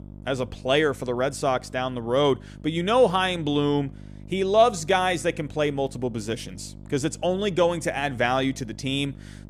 as a player for the Red Sox down the road. But you know Hein Bloom, he loves guys that can play multiple positions because it's only going to add value to the team.